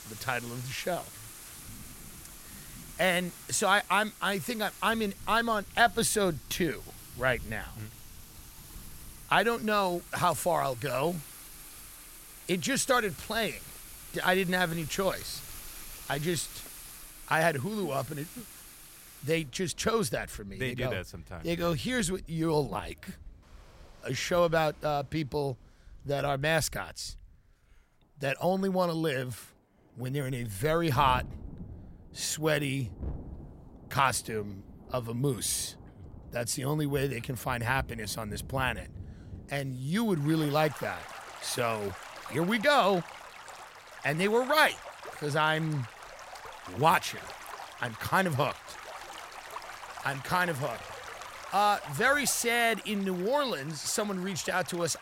The title of the show, and so I, I'm. I think i I'm in. I'm on episode two right now. Mm. I don't know how far I'll go. It just started playing. I didn't have any choice. Mm. I just. I had Hulu up, and it. They just chose that for me. They, they do go, that sometimes. They yeah. go, here's what you'll like a show about uh, people that are mascots that only want to live when they're in a very hot, sweaty costume of a moose. That's the only way they can find happiness on this planet. And you would really like that. So here we go. And they were right because I'm watching, I'm kind of hooked. I'm kind of hooked. Uh, very sad in New Orleans, someone reached out to us